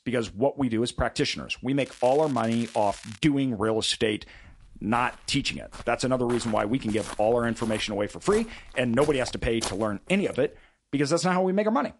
because what we do as practitioners, we make all our money off doing real estate, not teaching it. That's another reason why we can give all our information away for free and nobody has to pay to learn any of it because that's not how we make our money.